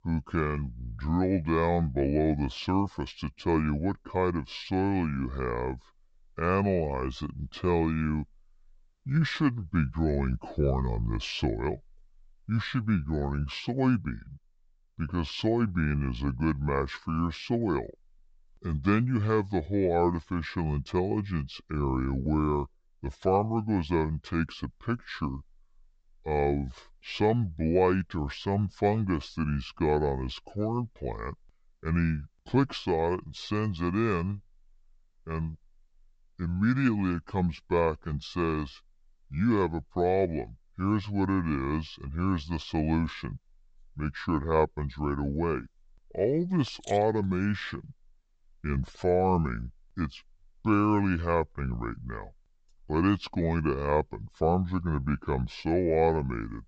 who can drill down below the surface to tell you what kind of soil you have, analyze it, and tell you, you shouldn't be growing corn on this soil. You should be growing soybean because soybean is a good match for your soil. And then you have the whole artificial intelligence area where the farmer goes out and takes a picture of some blight or some fungus that he's got on his corn plant and he clicks on it and sends it in and immediately it comes back and says you have a problem here's what it is and here's the solution make sure it happens right away all this automation in farming it's barely happening right now but it's going to happen farms are going to become so automated